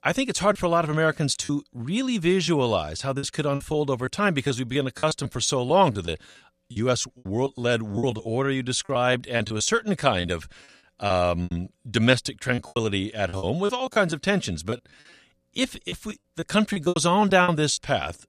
I think it's hard for a lot of Americans to really visualize how this could unfold over time because we've been accustomed for so long to the U.S. led world order you described, and to a certain kind of um, domestic tranquility at home, with all kinds of tensions. But if if we, the country goes on down this path,